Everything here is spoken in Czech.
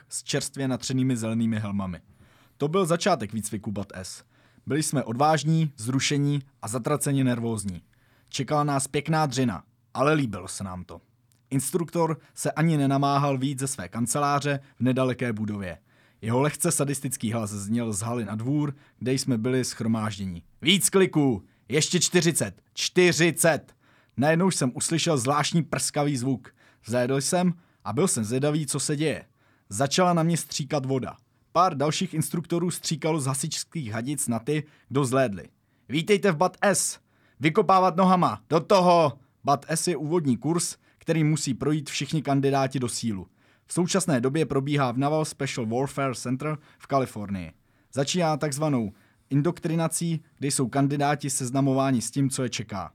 s čerstvě natřenými zelenými helmami. To byl začátek výcviku Bat S. Byli jsme odvážní, zrušení a zatraceně nervózní. Čekala nás pěkná dřina, ale líbilo se nám to. Instruktor se ani nenamáhal víc ze své kanceláře v nedaleké budově. Jeho lehce sadistický hlas zněl z haly na dvůr, kde jsme byli schromážděni. Víc kliků! Ještě 40. 40. Najednou jsem uslyšel zvláštní prskavý zvuk. Zajedl jsem a byl jsem zvědavý, co se děje. Začala na mě stříkat voda. Pár dalších instruktorů stříkalo z hasičských hadic na ty, kdo zlédli. Vítejte v Bat S. Vykopávat nohama. Do toho. Bat S je úvodní kurz, který musí projít všichni kandidáti do sílu. V současné době probíhá v Naval Special Warfare Center v Kalifornii. Začíná takzvanou indoktrinací, kde jsou kandidáti seznamováni s tím, co je čeká.